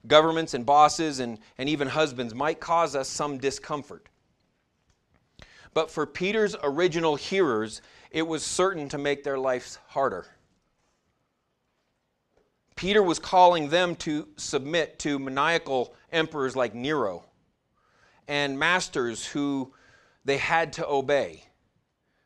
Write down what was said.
governments and bosses and, and even husbands might cause us some discomfort. But for Peter's original hearers, it was certain to make their lives harder. Peter was calling them to submit to maniacal emperors like Nero and masters who they had to obey